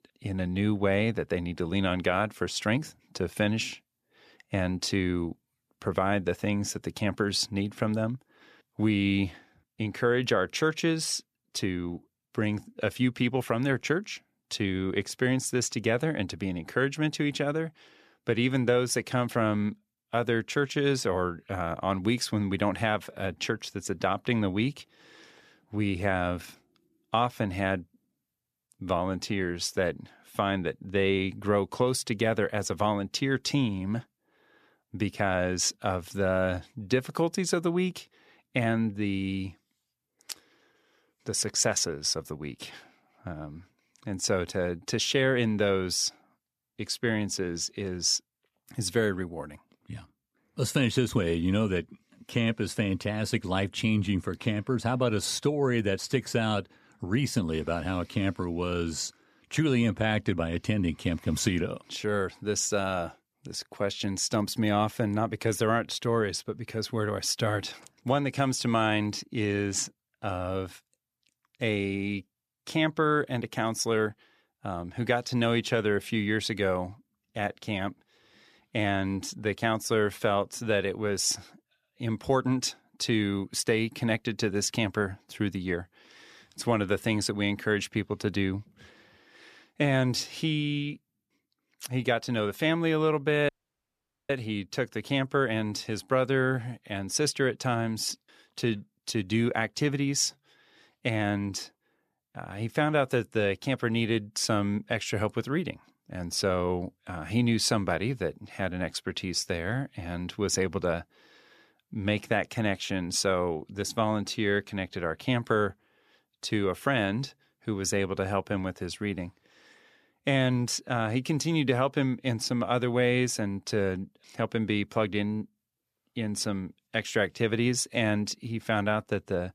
in a new way that they need to lean on God for strength to finish and to provide the things that the campers need from them. We Encourage our churches to bring a few people from their church to experience this together and to be an encouragement to each other. But even those that come from other churches or uh, on weeks when we don't have a church that's adopting the week, we have often had volunteers that find that they grow close together as a volunteer team because of the difficulties of the week and the the successes of the week, um, and so to, to share in those experiences is is very rewarding. Yeah, let's finish this way. You know that camp is fantastic, life changing for campers. How about a story that sticks out recently about how a camper was truly impacted by attending Camp Comcedo? Sure, this uh, this question stumps me often, not because there aren't stories, but because where do I start? One that comes to mind is of a camper and a counselor um, who got to know each other a few years ago at camp. And the counselor felt that it was important to stay connected to this camper through the year. It's one of the things that we encourage people to do. And he he got to know the family a little bit. He took the camper and his brother and sister at times to to do activities. And uh, he found out that the camper needed some extra help with reading. And so uh, he knew somebody that had an expertise there and was able to make that connection. So this volunteer connected our camper to a friend who was able to help him with his reading. And uh, he continued to help him in some other ways and to help him be plugged in in some extra activities. And he found out that the